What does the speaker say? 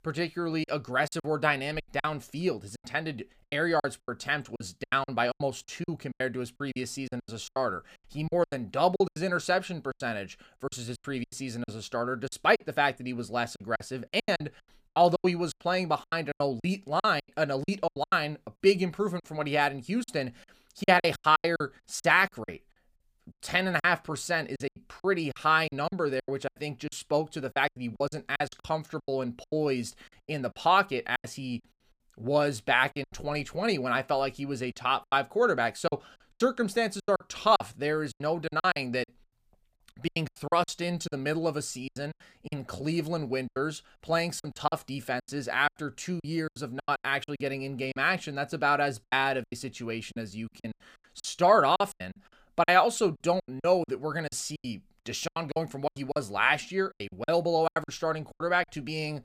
particularly aggressive or dynamic downfield. His intended air yards per attempt was down by almost two compared to his previous season as a starter. He more than doubled his interception percentage versus his previous season as a starter, despite the fact that he was less aggressive. And although he was playing behind an elite line, an elite O line, a big improvement from what he had in Houston, he had a higher sack rate. 10.5% is a pretty high number there, which I think just spoke to the fact that he wasn't as comfortable and poised in the pocket as he was back in 2020 when I felt like he was a top five quarterback. So, circumstances are tough. There is no denying that being thrust into the middle of a season in Cleveland winters, playing some tough defenses after two years of not actually getting in game action, that's about as bad of a situation as you can start off in. But I also don't know that we're going to see Deshaun going from what he was last year, a well below average starting quarterback to being